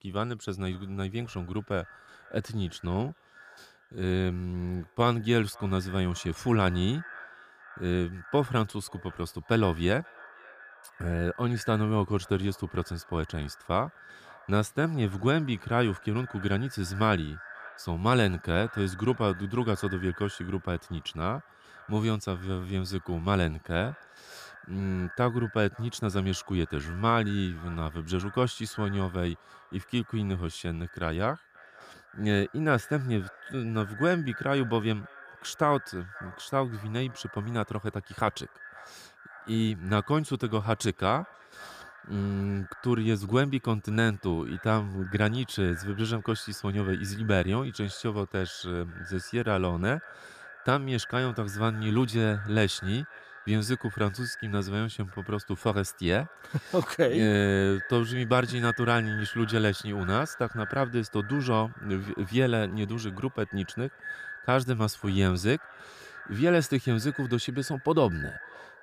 przez naj, największą grupę etniczną. Po angielsku nazywają się Fulani, po francusku po prostu Pelowie. Oni stanowią około 40% społeczeństwa. Następnie w głębi kraju, w kierunku granicy z Mali. Są Malenkę, to jest grupa, druga co do wielkości grupa etniczna, mówiąca w, w języku Malenkę. Ta grupa etniczna zamieszkuje też w Mali, na Wybrzeżu Kości Słoniowej i w kilku innych ościennych krajach. I następnie w, no, w głębi kraju, bowiem kształt Gwinei kształt przypomina trochę taki haczyk. I na końcu tego haczyka który jest w głębi kontynentu i tam graniczy z Wybrzeżem Kości Słoniowej i z Liberią i częściowo też ze Sierra Leone. Tam mieszkają tak zwani ludzie leśni. W języku francuskim nazywają się po prostu forestiers. Okay. To brzmi bardziej naturalni niż ludzie leśni u nas. Tak naprawdę jest to dużo, wiele niedużych grup etnicznych. Każdy ma swój język. Wiele z tych języków do siebie są podobne,